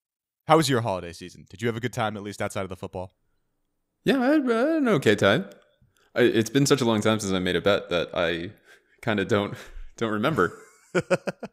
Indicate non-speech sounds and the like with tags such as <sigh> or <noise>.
How was your holiday season? Did you have a good time? At least outside of the football? Yeah, I had an okay time. I, it's been such a long time since I made a bet that I kind of don't don't remember. <laughs>